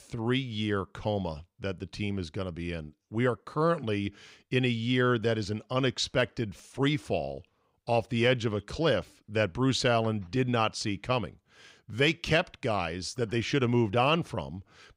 three year coma that the team is going to be in we are currently in a year that is an unexpected free fall off the edge of a cliff that bruce allen did not see coming they kept guys that they should have moved on from